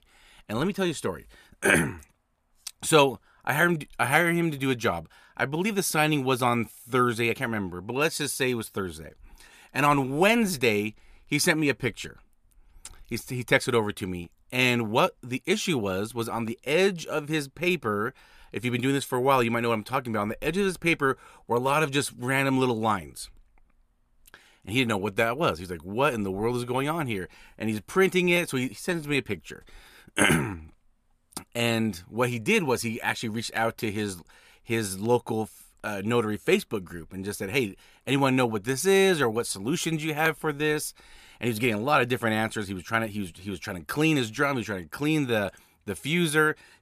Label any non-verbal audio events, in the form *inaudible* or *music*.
And let me tell you a story. *clears throat* so, I hired, him, I hired him to do a job. I believe the signing was on Thursday. I can't remember. But let's just say it was Thursday. And on Wednesday, he sent me a picture. He, he texted over to me. And what the issue was was on the edge of his paper. If you've been doing this for a while, you might know what I'm talking about. On the edge of his paper were a lot of just random little lines. And he didn't know what that was. He's like, what in the world is going on here? And he's printing it. So he, he sends me a picture. *clears throat* and what he did was he actually reached out to his, his local uh, notary facebook group and just said hey anyone know what this is or what solutions you have for this and he was getting a lot of different answers he was trying to he was, he was trying to clean his drum he was trying to clean the, the fuser he